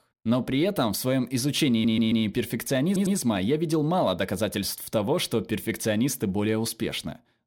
Но при этом в своем изучении перфекционизма я видел мало доказательств того, что перфекционисты более успешны.